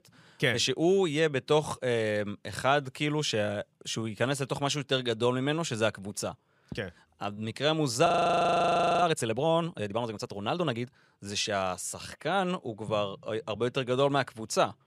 כן. ושהוא יהיה בתוך אה, אחד כאילו, ש, שהוא ייכנס לתוך משהו יותר גדול ממנו, שזה הקבוצה. כן. המקרה המוזר אצל לברון, דיברנו על זה קצת רונלדו נגיד, זה שהשחקן הוא כבר הרבה יותר גדול מהקבוצה.